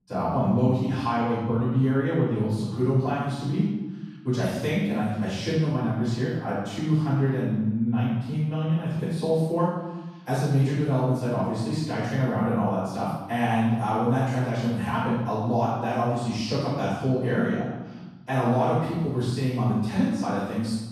uh, up on low heat highway burnaby area where the old saputo plant used to be which i think and i, I should know my numbers here uh, 219 million i think it sold for as a major development site obviously skytrain around and all that stuff and uh, when that transaction happened a lot that obviously shook up that whole area and a lot of people were seeing on the tenant side of things